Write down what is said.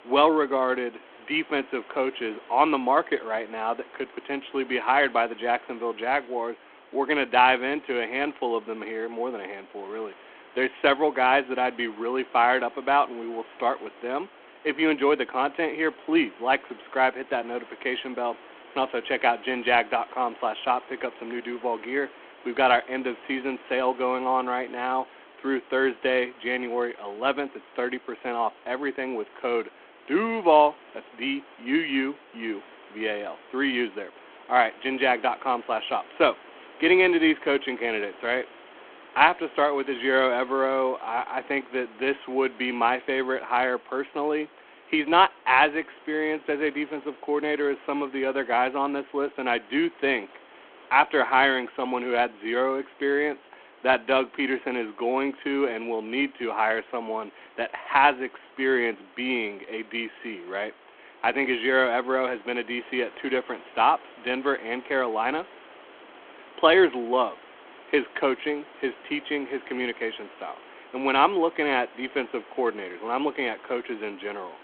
well regarded defensive coaches on the market right now that could potentially be hired by the Jacksonville Jaguars. We're going to dive into a handful of them here, more than a handful, really. There's several guys that I'd be really fired up about, and we will start with them. If you enjoyed the content here, please like, subscribe, hit that notification bell. You can also check out jenjag.com slash shop pick up some new duval gear we've got our end of season sale going on right now through thursday january 11th it's 30% off everything with code duval that's d-u-u-u-v-a-l three u's there all right jenjag.com slash shop so getting into these coaching candidates right I have to start with Azero Evero. I, I think that this would be my favorite hire personally. He's not as experienced as a defensive coordinator as some of the other guys on this list, and I do think after hiring someone who had zero experience, that Doug Peterson is going to and will need to hire someone that has experience being a DC. Right? I think zero Evero has been a DC at two different stops: Denver and Carolina. Players love. His coaching, his teaching, his communication style. And when I'm looking at defensive coordinators, when I'm looking at coaches in general,